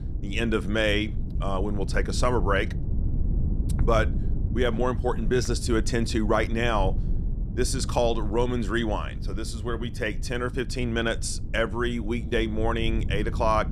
the end of May uh, when we'll take a summer break. But we have more important business to attend to right now. This is called Romans Rewind. So this is where we take 10 or 15 minutes every weekday morning, eight o'clock